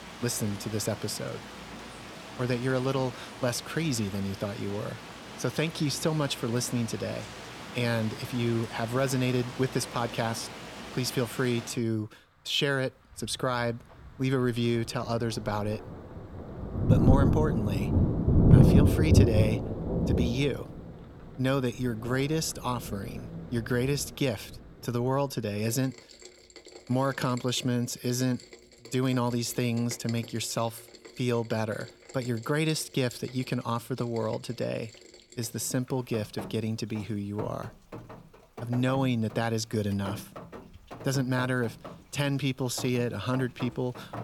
listened to this episode, or that you're a little less crazy than you thought you were. So, thank you so much for listening today. And if you have resonated with this podcast, please feel free to share it, subscribe, leave a review, tell others about it. But more importantly, uh, feel free today to be you. Know that your greatest offering, your greatest gift to the world today isn't more accomplishments, isn't doing all these things to make yourself feel better. But your greatest gift that you can offer the world today is the simple gift of getting to be who you are, of knowing that that is good enough. Doesn't matter if 10 people see it, 100 people,